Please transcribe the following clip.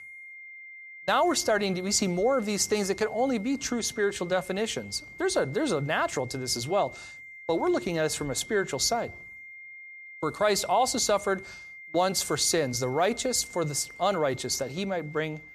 Now we're starting to we see more of these things that can only be true spiritual definitions. There's a, there's a natural to this as well. But we're looking at this from a spiritual side. For Christ also suffered once for sins, the righteous for the unrighteous, that he might bring